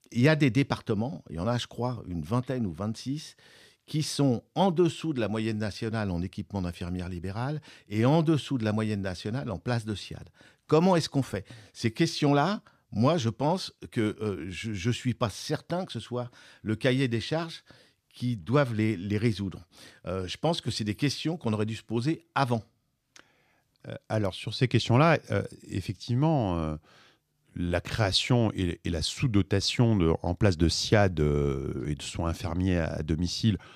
il y a des départements, il y en a je crois une vingtaine ou vingt-six, qui sont en dessous de la moyenne nationale en équipement d'infirmière libérale et en dessous de la moyenne nationale en place de SIAD Comment est-ce qu'on fait Ces questions-là, moi, je pense que euh, je ne suis pas certain que ce soit le cahier des charges qui doivent les, les résoudre. Euh, je pense que c'est des questions qu'on aurait dû se poser avant. Euh, alors, sur ces questions-là, euh, effectivement... Euh... La création et la sous-dotation de, en place de SIAD et de soins infirmiers à domicile,